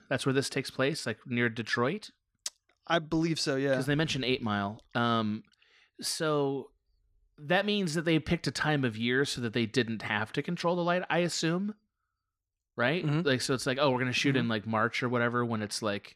That's where this takes place, like near Detroit. I believe so. Yeah, because they mentioned Eight Mile. um So that means that they picked a time of year so that they didn't have to control the light. I assume, right? Mm-hmm. Like, so it's like, oh, we're gonna shoot mm-hmm. in like March or whatever when it's like